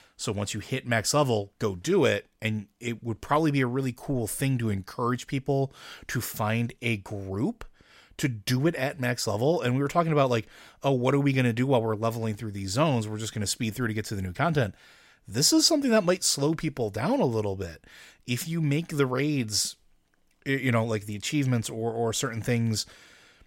so once you hit max level go do it and it would probably be a really cool thing to encourage people to find a group to do it at max level and we were talking about like oh what are we going to do while we're leveling through these zones we're just going to speed through to get to the new content this is something that might slow people down a little bit if you make the raids you know like the achievements or or certain things